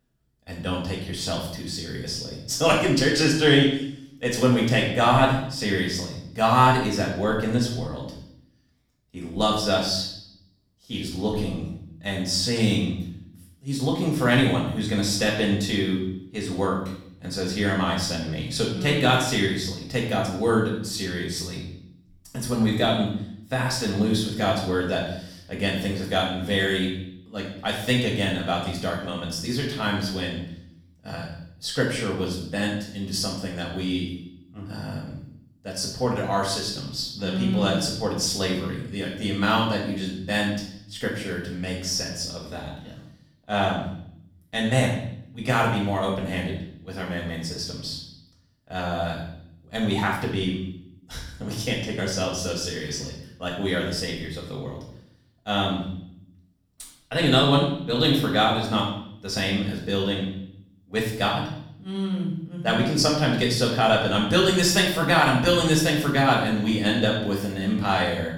and don't take yourself too seriously so like in church history it's when we take god seriously god is at work in this world he loves us he is looking and seeing he's looking for anyone who's going to step into his work and says here am i send me so mm-hmm. take god seriously take god's word seriously it's when we've gotten Fast and loose with God's word. That, again, things have gotten very like. I think again about these dark moments. These are times when uh, Scripture was bent into something that we mm. um, that supported our systems. The mm. people that supported slavery. The, like the amount that you just bent Scripture to make sense of that. Yeah. Um, and man, we got to be more open-handed with our man-made systems, uh, and we have to be. we can't take ourselves so seriously, like we are the saviors of the world. Um, I think another one, building for God is not the same as building with God. Mm, mm-hmm. That we can sometimes get so caught up in, I'm building this thing for God. I'm building this thing for God, and we end up with an empire.